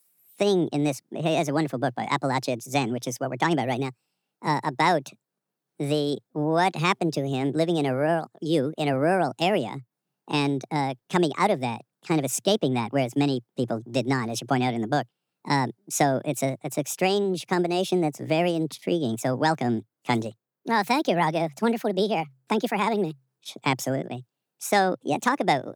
thing in this. He has a wonderful book by Appalachian Zen, which is what we're talking about right now uh, about the what happened to him living in a rural you in a rural area and uh coming out of that kind of escaping that whereas many people did not as you point out in the book um, so it's a it's a strange combination that's very intriguing so welcome kanji oh thank you ragu it's wonderful to be here thank you for having me absolutely so, yeah, talk about